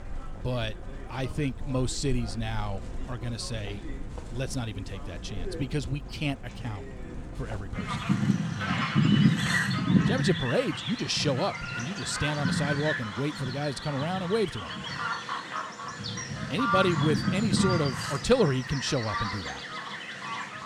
But I think most cities now are going to say, let's not even take that chance because we can't account for every person, you know? Championship parades—you just show up and you just stand on the sidewalk and wait for the guys to come around and wave to them. Anybody with any sort of artillery can show up and do that.